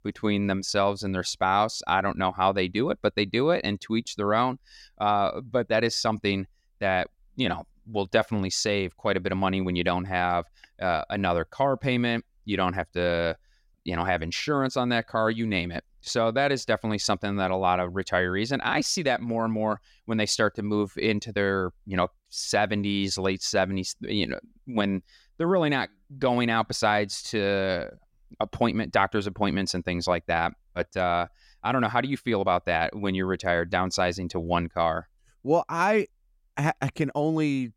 between themselves and their spouse i don't know how they do it but they do it and to each their own uh, but that is something that you know will definitely save quite a bit of money when you don't have uh, another car payment, you don't have to, you know, have insurance on that car. You name it. So that is definitely something that a lot of retirees and I see that more and more when they start to move into their you know seventies, late seventies. You know, when they're really not going out besides to appointment, doctors' appointments, and things like that. But uh, I don't know. How do you feel about that when you're retired, downsizing to one car? Well, I. I can only